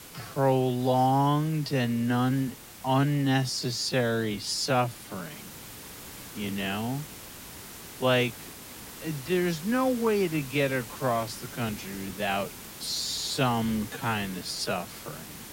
prolonged and non- unnecessary suffering, you know? Like, there's no way to get across the country without some kind of suffering,